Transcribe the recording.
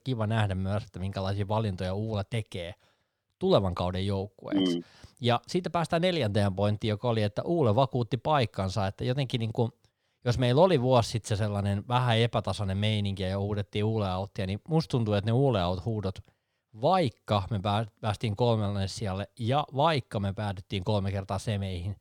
kiva nähdä myös, että minkälaisia valintoja Uula tekee tulevan kauden joukkueeksi. Mm. Ja siitä päästään neljänteen pointtiin, joka oli, että Uule vakuutti paikkansa, että jotenkin niin kuin, jos meillä oli vuosi sitten sellainen vähän epätasainen meininki ja uudettiin Uule auttia, niin musta tuntuu, että ne Uule out huudot vaikka me päästiin kolmelle sijalle ja vaikka me päädyttiin kolme kertaa semeihin,